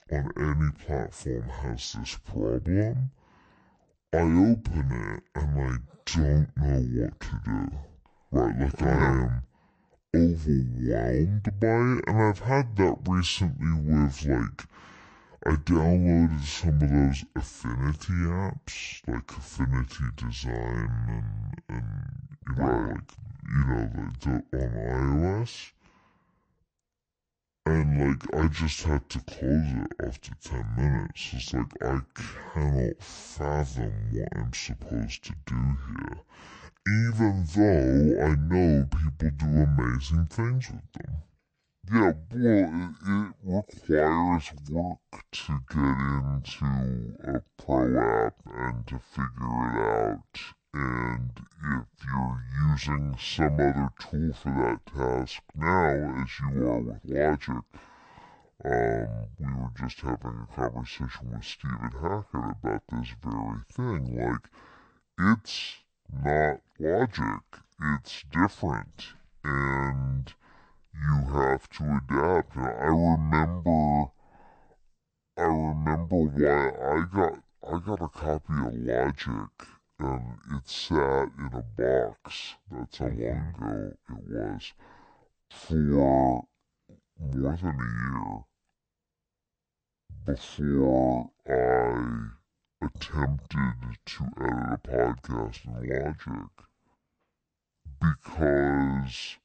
on any platform has this problem. I open it and I don't know what to do. Right. Like oh, yeah. I am overwhelmed by it. And I've had that recently with like, I downloaded some of those affinity apps, like Affinity Design, and, and you know, right. like you know, like on iOS, and like I just had to close it after ten minutes. So it's like I cannot fathom what I'm supposed to do here, even though I know people do amazing things with them. Yeah, well, it requires work to get into a pro app and to figure it out. And if you're using some other tool for that task now, as you are with Logic. We were just having a conversation with Stephen Hackett about this very thing. Like, it's not Logic; it's different, and you have to adapt. And I remember, I remember why I got I got a copy of Logic, and it sat in a box. That's how Mm -hmm. long ago it was for more than a year before I attempted to edit a podcast in Logic, because